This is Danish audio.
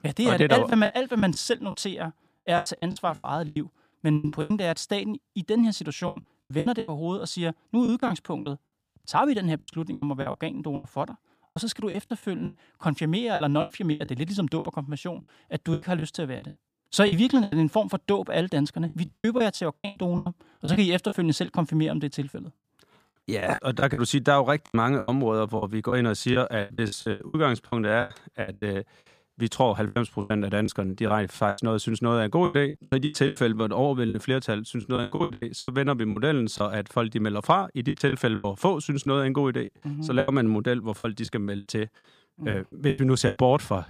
Ja, det er, at alt, alt, hvad man selv noterer, er at tage ansvar for eget liv. Men min pointe er, at staten i den her situation vender det på hovedet og siger, nu er udgangspunktet, tager vi den her beslutning om at være organdonor for dig, og så skal du efterfølgende konfirmere eller nonfirmere, det er lidt ligesom konfirmation, at du ikke har lyst til at være det. Så i virkeligheden er det en form for dåb alle danskerne. Vi døber jer til organdonorer, og så kan I efterfølgende selv konfirmere, om det er tilfældet. Ja, og der kan du sige, at der er jo rigtig mange områder, hvor vi går ind og siger, at hvis udgangspunktet er, at uh, vi tror 90% af danskerne, de regner faktisk noget synes noget er en god idé, så i de tilfælde, hvor et overvældende flertal synes noget er en god idé, så vender vi modellen så, at folk de melder fra. I de tilfælde, hvor få synes noget er en god idé, mm-hmm. så laver man en model, hvor folk de skal melde til. Uh-huh. hvis vi nu ser bort fra